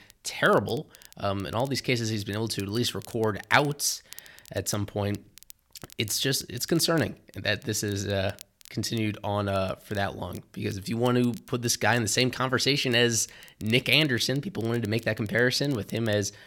terrible um, in all these cases he's been able to at least record outs at some point it's just it's concerning that this is uh, continued on uh, for that long. Because if you want to put this guy in the same conversation as Nick Anderson, people wanted to make that comparison with him as